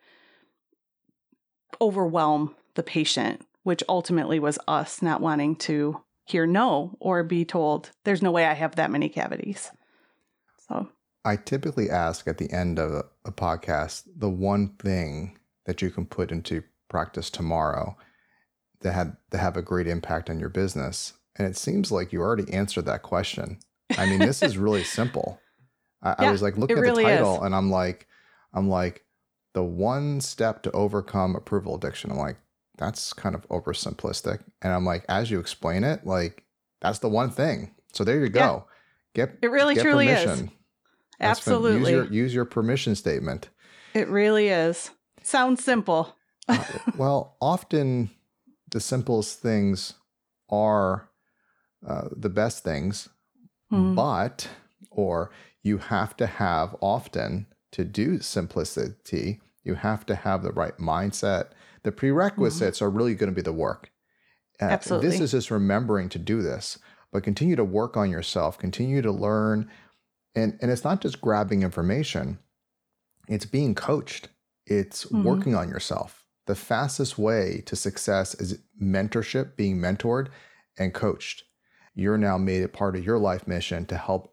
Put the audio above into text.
overwhelm the patient, which ultimately was us not wanting to hear no or be told, there's no way I have that many cavities. So. I typically ask at the end of a podcast, the one thing that you can put into practice tomorrow that to had to have a great impact on your business. And it seems like you already answered that question. I mean, this is really simple. I, yeah, I was like, look at really the title. Is. And I'm like, I'm like, the one step to overcome approval addiction. I'm like, that's kind of oversimplistic. And I'm like, as you explain it, like, that's the one thing. So there you go. Yeah. Get it really, get truly is. Absolutely. Been, use, your, use your permission statement. It really is. Sounds simple. uh, well, often the simplest things are uh, the best things, mm. but, or you have to have often to do simplicity. You have to have the right mindset. The prerequisites mm. are really going to be the work. Uh, Absolutely. And this is just remembering to do this, but continue to work on yourself, continue to learn. And, and it's not just grabbing information, it's being coached. It's mm-hmm. working on yourself. The fastest way to success is mentorship, being mentored and coached. You're now made a part of your life mission to help